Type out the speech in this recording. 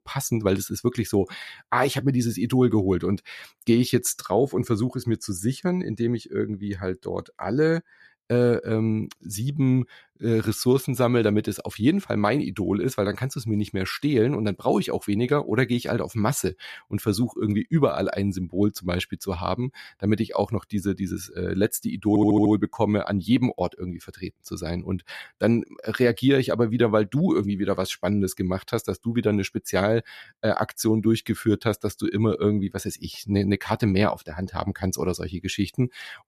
passend, weil es ist wirklich so, ah, ich habe mir dieses Idol geholt. Und gehe ich jetzt drauf und versuche es mir zu sichern, indem ich irgendwie halt dort alle. Äh, ähm, sieben äh, Ressourcen sammeln, damit es auf jeden Fall mein Idol ist, weil dann kannst du es mir nicht mehr stehlen und dann brauche ich auch weniger. Oder gehe ich halt auf Masse und versuche irgendwie überall ein Symbol zum Beispiel zu haben, damit ich auch noch diese, dieses äh, letzte Idol bekomme, an jedem Ort irgendwie vertreten zu sein. Und dann reagiere ich aber wieder, weil du irgendwie wieder was Spannendes gemacht hast, dass du wieder eine Spezialaktion äh, durchgeführt hast, dass du immer irgendwie, was weiß ich, eine ne Karte mehr auf der Hand haben kannst oder solche Geschichten.